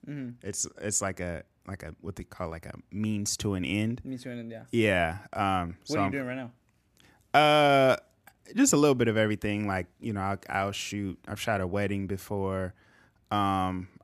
It's it's like a like a what they call like a means to an end. Means to an end. Yeah. Yeah. Um, what so are you I'm, doing right now? Uh, just a little bit of everything. Like you know, I'll, I'll shoot. I've shot a wedding before. Um,